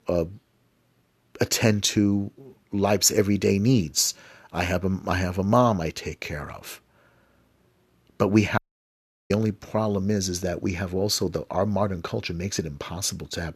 uh, attend to life's everyday needs. I have a I have a mom I take care of. But we have only problem is, is that we have also the, our modern culture makes it impossible to